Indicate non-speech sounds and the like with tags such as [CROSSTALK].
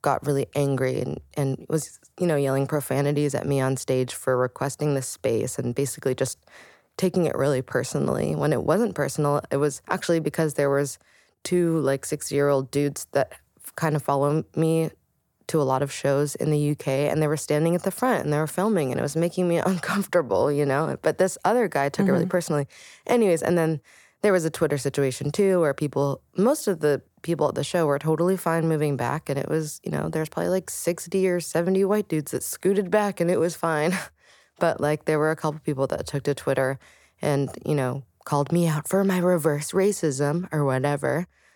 got really angry and and was you know yelling profanities at me on stage for requesting the space and basically just taking it really personally when it wasn't personal. It was actually because there was two like six year old dudes that kind of follow me to a lot of shows in the UK and they were standing at the front and they were filming and it was making me uncomfortable, you know, but this other guy took mm-hmm. it really personally. Anyways, and then there was a Twitter situation too where people most of the people at the show were totally fine moving back and it was, you know, there's probably like 60 or 70 white dudes that scooted back and it was fine. [LAUGHS] but like there were a couple people that took to Twitter and, you know, called me out for my reverse racism or whatever.